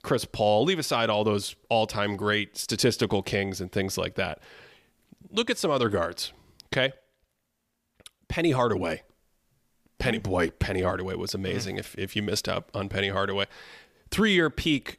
chris paul leave aside all those all-time great statistical kings and things like that Look at some other guards, okay? Penny Hardaway, Penny boy, Penny Hardaway was amazing. Mm-hmm. If if you missed out on Penny Hardaway, three year peak